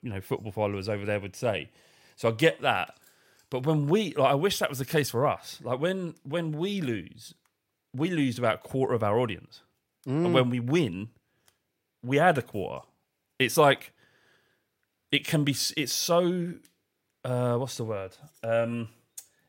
you know, football followers over there would say. So I get that. But when we, like, I wish that was the case for us. Like when, when we lose, we lose about a quarter of our audience. Mm. And when we win, we add a quarter it's like, it can be, it's so, uh, what's the word? Um,